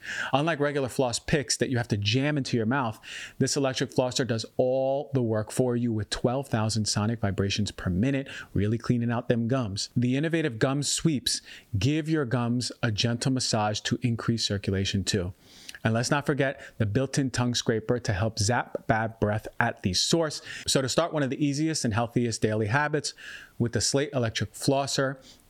Unlike regular floss picks that you have to jam into your mouth, this electric flosser does all the work for you with 12,000 sonic vibrations per minute, really cleaning out them gums. The innovative gum sweeps give your gums a gentle massage to increase circulation too. And let's not forget the built in tongue scraper to help zap bad breath at the source. So, to start one of the easiest and healthiest daily habits with the Slate Electric Flosser,